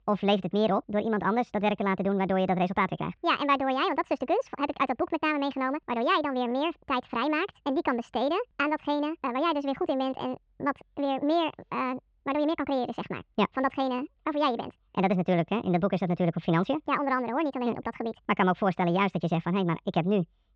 Of levert het meer op door iemand anders dat werk te laten doen, waardoor je dat resultaat weer krijgt? Ja, en waardoor jij, want dat is dus de kunst, heb ik uit dat boek met name meegenomen. Waardoor jij dan weer meer tijd vrijmaakt en die kan besteden aan datgene uh, waar jij dus weer goed in bent en wat weer meer. Uh, Waardoor je meer kan creëren, zeg maar. Ja. Van datgene waarvoor jij je bent. En dat is natuurlijk... Hè, in dat boek is dat natuurlijk op financiën. Ja, onder andere hoor. Niet alleen ja. op dat gebied. Maar ik kan me ook voorstellen... Juist dat je zegt van... Hé, hey, maar ik heb nu